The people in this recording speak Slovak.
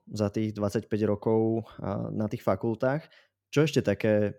za tých 25 rokov na tých fakultách. Čo ešte také